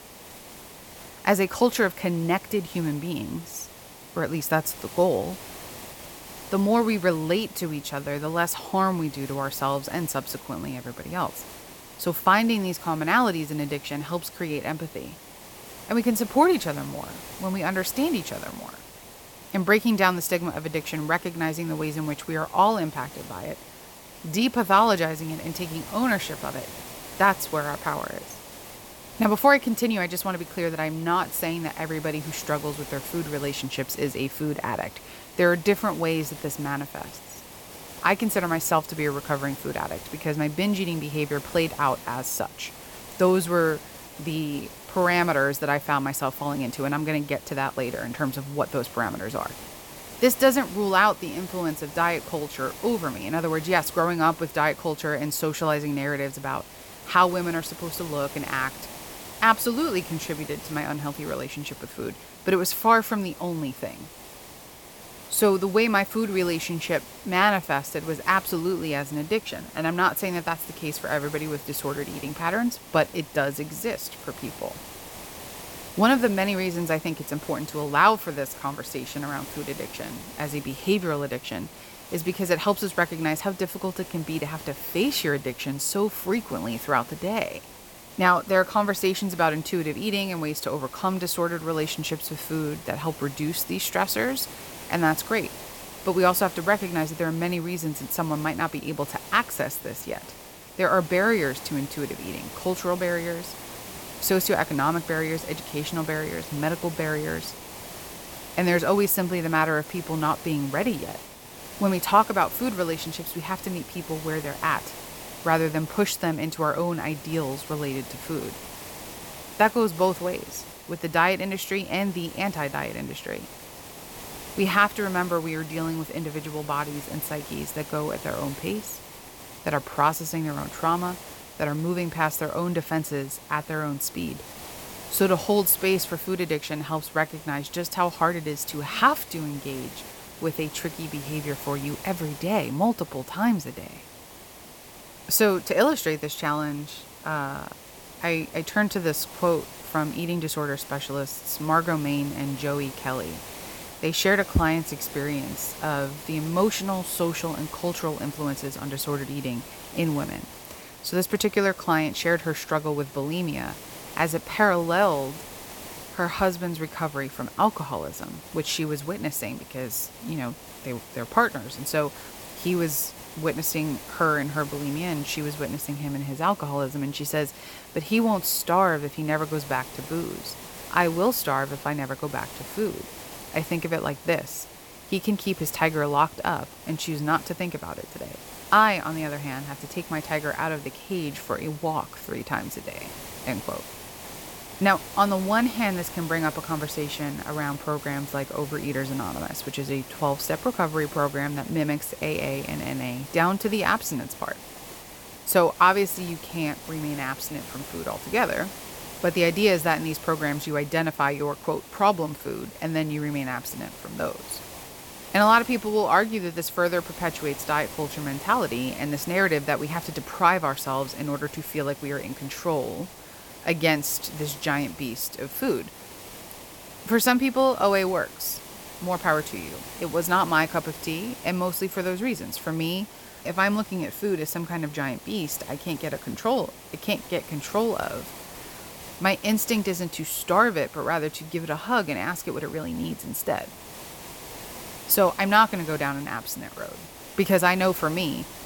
As a culture of connected human beings, or at least that's the goal. The more we relate to each other, the less harm we do to ourselves and subsequently everybody else. So, finding these commonalities in addiction helps create empathy. And we can support each other more when we understand each other more. And breaking down the stigma of addiction, recognizing the ways in which we are all impacted by it, depathologizing it, and taking ownership of it, that's where our power is. Now, before I continue, I just want to be clear that I'm not saying that everybody who struggles with their food relationships is a food addict. There are different ways that this manifests. I consider myself to be a recovering food addict because my binge eating behavior played out as such. Those were the parameters that I found myself falling into, and I'm going to get to that later in terms of what those parameters are. This doesn't rule out the influence of diet culture over me. In other words, yes, growing up with diet culture and socializing narratives about how women are supposed to look and act. Absolutely contributed to my unhealthy relationship with food, but it was far from the only thing. So, the way my food relationship manifested was absolutely as an addiction. And I'm not saying that that's the case for everybody with disordered eating patterns, but it does exist for people. One of the many reasons I think it's important to allow for this conversation around food addiction as a behavioral addiction is because it helps us recognize how difficult it can be to have to face your addiction so frequently throughout the day. Now, there are conversations about intuitive eating and ways to overcome disordered relationships with food that help reduce these stressors, and that's great. But we also have to recognize that there are many reasons that someone might not be able to access this yet. There are barriers to intuitive eating cultural barriers, socioeconomic barriers, educational barriers, medical barriers. And there's always simply the matter of people not being ready yet. When we talk about food relationships, we have to meet people where they're at. Rather than push them into our own ideals related to food. That goes both ways with the diet industry and the anti-diet industry. We have to remember we are dealing with individual bodies and psyches that go at their own pace, that are processing their own trauma, that are moving past their own defenses at their own speed. So, to hold space for food addiction helps recognize just how hard it is to have to engage with a tricky behavior for you every day, multiple times a day. So, to illustrate this challenge, uh, I I turned to this quote from eating disorder specialists Margot Main and Joey Kelly. They shared a client's experience of the emotional, social, and cultural influences on disordered eating in women. So, this particular client shared her struggle with bulimia as it paralleled her husband's recovery from alcoholism, which she was witnessing because, you know, they're partners. And so he was witnessing her and her bulimia and she was witnessing him and his alcoholism and she says but he won't starve if he never goes back to booze i will starve if i never go back to food i think of it like this he can keep his tiger locked up and choose not to think about it today i on the other hand have to take my tiger out of the cage for a walk three times a day end quote now, on the one hand, this can bring up a conversation around programs like Overeaters Anonymous, which is a 12 step recovery program that mimics AA and NA down to the abstinence part. So, obviously, you can't remain abstinent from food altogether. But the idea is that in these programs, you identify your quote problem food and then you remain abstinent from those. And a lot of people will argue that this further perpetuates diet culture mentality and this narrative that we have to deprive ourselves in order to feel like we are in control against this giant beast of food for some people oa works more power to you it was not my cup of tea and mostly for those reasons for me if i'm looking at food as some kind of giant beast i can't get a control i can't get control of my instinct isn't to starve it but rather to give it a hug and ask it what it really needs instead so i'm not going to go down an abstinent road because i know for me